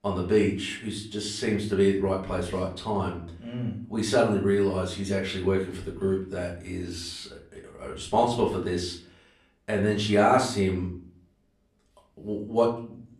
on the beach, who just seems to be at the right place, right time. Mm. We suddenly realise he's actually working for the group that is responsible for this. And then she asks him, what,